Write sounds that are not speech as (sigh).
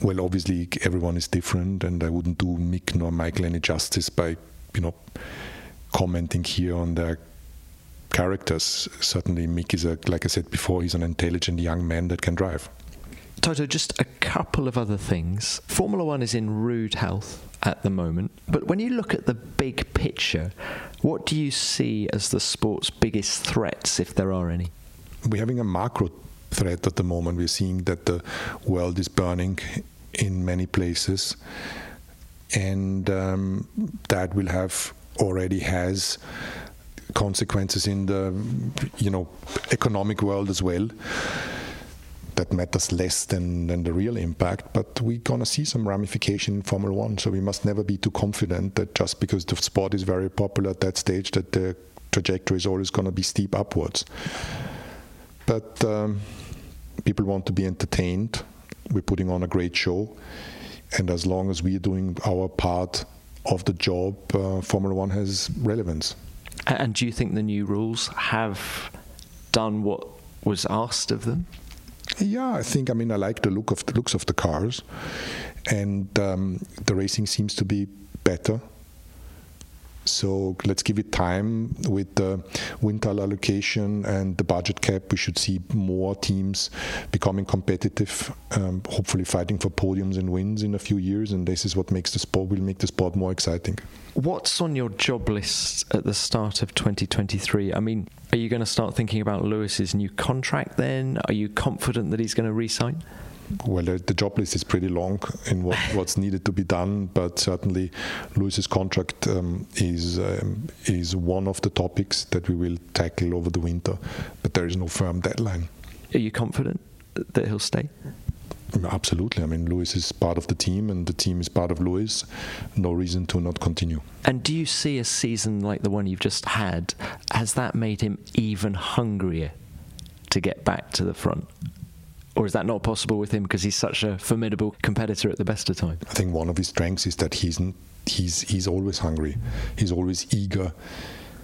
Well, obviously everyone is different and I wouldn't do Mick nor Michael any justice by, you know, commenting here on their characters. Certainly Mick is a like I said before, he's an intelligent young man that can drive. Toto, just a couple of other things. Formula One is in rude health at the moment, but when you look at the big picture what do you see as the sport's biggest threats, if there are any? We're having a macro threat at the moment. We're seeing that the world is burning in many places, and um, that will have already has consequences in the, you know, economic world as well that matters less than, than the real impact, but we're going to see some ramification in Formula 1. So we must never be too confident that just because the sport is very popular at that stage that the trajectory is always going to be steep upwards. But um, people want to be entertained. We're putting on a great show. And as long as we're doing our part of the job, uh, Formula 1 has relevance. And do you think the new rules have done what was asked of them? Yeah I think I mean I like the look of the looks of the cars and um, the racing seems to be better so let's give it time with the winter allocation and the budget cap we should see more teams becoming competitive um, hopefully fighting for podiums and wins in a few years and this is what makes the sport will make the sport more exciting what's on your job list at the start of 2023 i mean are you going to start thinking about Lewis's new contract? Then, are you confident that he's going to re-sign? Well, the job list is pretty long in what, (laughs) what's needed to be done, but certainly, Lewis's contract um, is um, is one of the topics that we will tackle over the winter. But there is no firm deadline. Are you confident that he'll stay? Absolutely. I mean, Lewis is part of the team, and the team is part of Lewis. No reason to not continue. And do you see a season like the one you've just had? has that made him even hungrier to get back to the front? or is that not possible with him because he's such a formidable competitor at the best of times? i think one of his strengths is that he's, he's, he's always hungry. he's always eager.